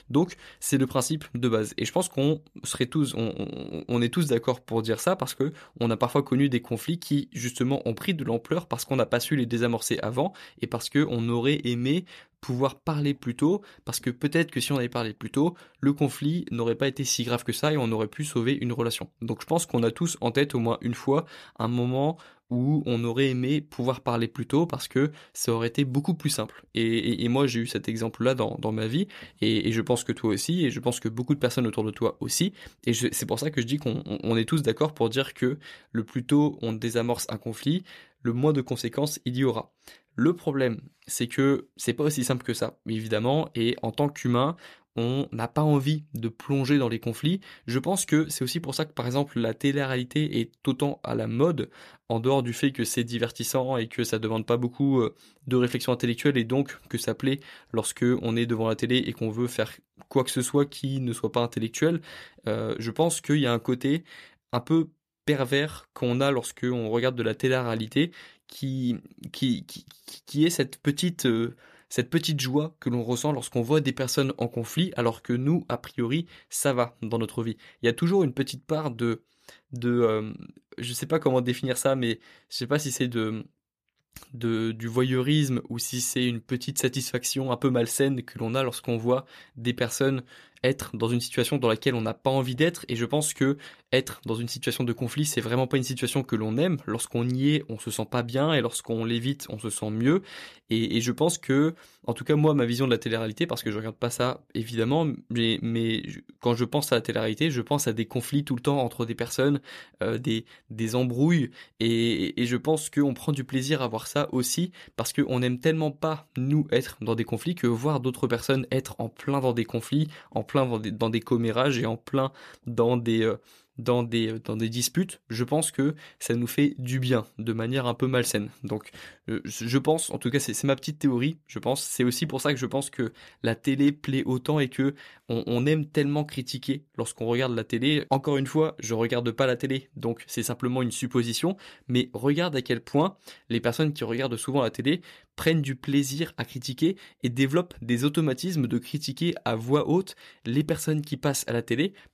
donc c'est le principe de base et je pense qu'on serait tous on, on est tous d'accord pour dire ça parce que on a parfois connu des conflits qui justement ont pris de l'ampleur parce qu'on n'a pas su les désamorcer avant et parce qu'on aurait aimé pouvoir parler plus tôt parce que peut-être que si on avait parlé plus tôt, le conflit n'aurait pas été si grave que ça et on aurait pu sauver une relation. Donc je pense qu'on a tous en tête au moins une fois un moment où on aurait aimé pouvoir parler plus tôt parce que ça aurait été beaucoup plus simple. Et, et, et moi j'ai eu cet exemple-là dans, dans ma vie et, et je pense que toi aussi et je pense que beaucoup de personnes autour de toi aussi et je, c'est pour ça que je dis qu'on on, on est tous d'accord pour dire que le plus tôt on désamorce un conflit, le moins de conséquences il y aura. Le problème, c'est que c'est pas aussi simple que ça, évidemment, et en tant qu'humain, on n'a pas envie de plonger dans les conflits. Je pense que c'est aussi pour ça que par exemple la télé-réalité est autant à la mode, en dehors du fait que c'est divertissant et que ça ne demande pas beaucoup de réflexion intellectuelle, et donc que ça plaît lorsque on est devant la télé et qu'on veut faire quoi que ce soit qui ne soit pas intellectuel. Euh, je pense qu'il y a un côté un peu pervers qu'on a lorsqu'on regarde de la téléréalité qui qui qui qui est cette petite euh, cette petite joie que l'on ressent lorsqu'on voit des personnes en conflit alors que nous a priori ça va dans notre vie il y a toujours une petite part de de euh, je ne sais pas comment définir ça mais je ne sais pas si c'est de de, du voyeurisme ou si c'est une petite satisfaction un peu malsaine que l'on a lorsqu'on voit des personnes être dans une situation dans laquelle on n'a pas envie d'être et je pense que être dans une situation de conflit c'est vraiment pas une situation que l'on aime, lorsqu'on y est on se sent pas bien et lorsqu'on l'évite on se sent mieux et, et je pense que en tout cas moi ma vision de la télé-réalité parce que je regarde pas ça évidemment mais, mais je, quand je pense à la télé-réalité je pense à des conflits tout le temps entre des personnes euh, des des embrouilles et, et je pense qu'on prend du plaisir à voir ça aussi parce que on n'aime tellement pas nous être dans des conflits que voir d'autres personnes être en plein dans des conflits en plein dans des, dans des commérages et en plein dans des euh dans des dans des disputes je pense que ça nous fait du bien de manière un peu malsaine donc je, je pense en tout cas c'est, c'est ma petite théorie je pense c'est aussi pour ça que je pense que la télé plaît autant et que on, on aime tellement critiquer lorsqu'on regarde la télé encore une fois je regarde pas la télé donc c'est simplement une supposition mais regarde à quel point les personnes qui regardent souvent la télé prennent du plaisir à critiquer et développent des automatismes de critiquer à voix haute les personnes qui passent à la télé